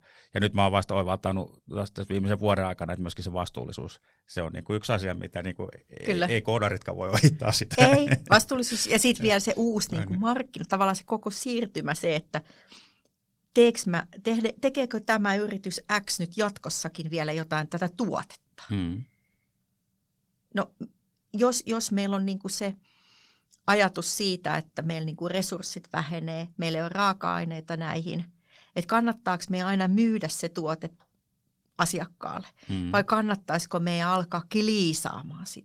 ja nyt mä oon vasta oivaltanut vasta viimeisen vuoden aikana, että myöskin se vastuullisuus, se on niinku yksi asia, mitä niinku ei koodaritka voi ohittaa. Ei, vastuullisuus ja sitten vielä se uusi niinku markkino, tavallaan se koko siirtymä, se, että teeks mä, tekeekö tämä yritys X nyt jatkossakin vielä jotain tätä tuotetta? Mm. No... Jos, jos meillä on niin se ajatus siitä, että meillä niin resurssit vähenee, meillä on raaka-aineita näihin, että kannattaako me aina myydä se tuote asiakkaalle hmm. vai kannattaisiko me alkaa kiisaamaan